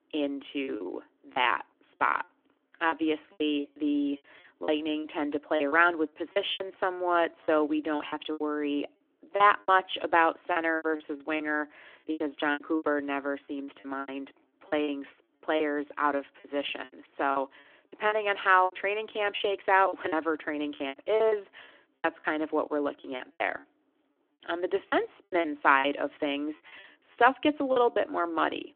into that spot. Obviously, the Lightning tend to play around with position somewhat, so we don't have to worry. That much about center versus winger because John Cooper never seems to mind playing players out of position. So, depending on how training camp shakes out, whenever training camp is, that's kind of what we're looking at there. On the defenseman side of things, stuff gets a little bit more muddy.